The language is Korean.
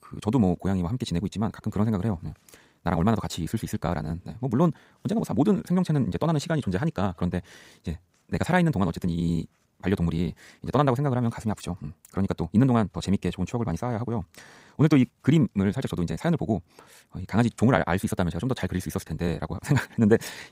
그 저도 뭐 고양이와 함께 지내고 있지만 가끔 그런 생각을 해요. 네. 나랑 얼마나 더 같이 있을 수 있을까라는 네. 뭐 물론 언젠가뭐 모든 생명체는 이제 떠나는 시간이 존재하니까 그런데 이제 내가 살아있는 동안 어쨌든 이 반려동물이 이제 떠난다고 생각을 하면 가슴이 아프죠. 그러니까 또 있는 동안 더 재밌게 좋은 추억을 많이 쌓아야 하고요. 오늘 또이 그림을 살짝 저도 이제 사연을 보고 이 강아지 종을 알수 있었다면 제가 좀더잘 그릴 수 있었을 텐데 라고 생각을 했는데